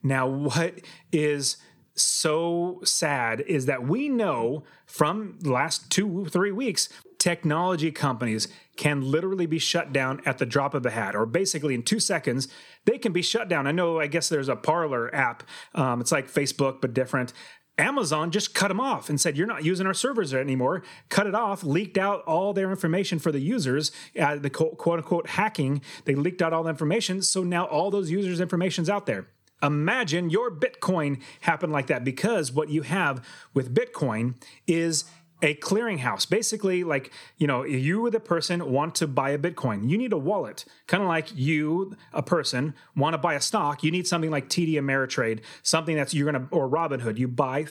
now what is so sad is that we know from the last two three weeks technology companies can literally be shut down at the drop of a hat or basically in two seconds they can be shut down. I know. I guess there's a parlor app. Um, it's like Facebook, but different. Amazon just cut them off and said, "You're not using our servers anymore. Cut it off." Leaked out all their information for the users. Uh, the quote-unquote quote, hacking. They leaked out all the information, so now all those users' information's out there. Imagine your Bitcoin happened like that because what you have with Bitcoin is a clearinghouse. Basically, like you know, if you, were the person, want to buy a Bitcoin. You need a wallet kind of like you a person want to buy a stock you need something like TD Ameritrade something that's you're going to or Robinhood you buy